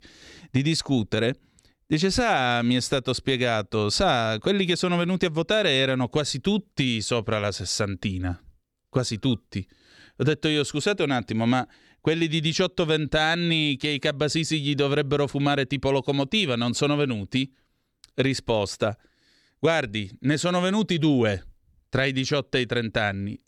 di discutere. Dice: Sa, mi è stato spiegato, sa, quelli che sono venuti a votare erano quasi tutti sopra la sessantina. Quasi tutti. Ho detto io: Scusate un attimo, ma. Quelli di 18-20 anni che i cabasisi gli dovrebbero fumare tipo locomotiva non sono venuti? Risposta. Guardi, ne sono venuti due tra i 18 e i 30 anni.